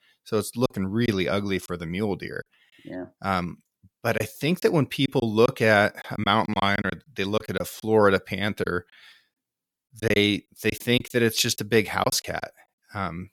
So it's looking really ugly for the mule deer. Yeah. Um, but I think that when people look at a mountain lion or they look at a Florida panther, they they think that it's just a big house cat. Um,